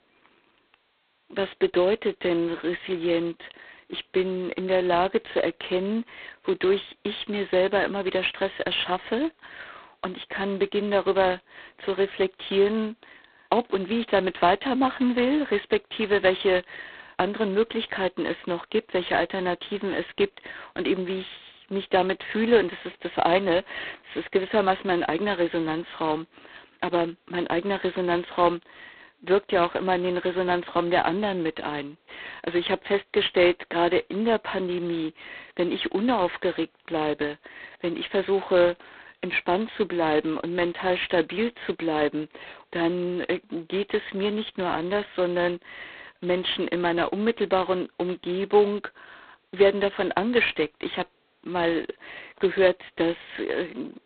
Was bedeutet denn Resilient? Ich bin in der Lage zu erkennen, wodurch ich mir selber immer wieder Stress erschaffe. Und ich kann beginnen, darüber zu reflektieren, ob und wie ich damit weitermachen will, respektive welche anderen Möglichkeiten es noch gibt, welche Alternativen es gibt und eben wie ich mich damit fühle. Und das ist das eine. Das ist gewissermaßen mein eigener Resonanzraum. Aber mein eigener Resonanzraum wirkt ja auch immer in den Resonanzraum der anderen mit ein. Also ich habe festgestellt, gerade in der Pandemie, wenn ich unaufgeregt bleibe, wenn ich versuche entspannt zu bleiben und mental stabil zu bleiben, dann geht es mir nicht nur anders, sondern Menschen in meiner unmittelbaren Umgebung werden davon angesteckt. Ich habe mal gehört, dass